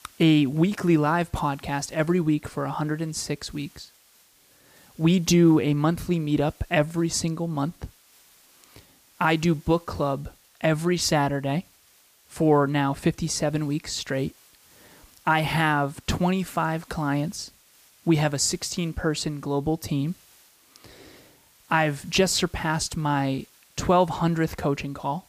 a weekly live podcast every week for 106 weeks. We do a monthly meetup every single month. I do book club every Saturday for now 57 weeks straight. I have 25 clients. We have a 16 person global team. I've just surpassed my 1200th coaching call.